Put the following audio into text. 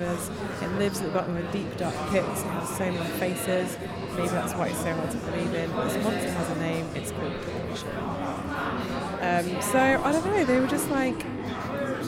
us. It lives at the bottom of a deep, dark pit. It has so many faces. Maybe that's why it's so hard to believe in. This monster has a name. It's called depression. Um, so I don't know. They were just like,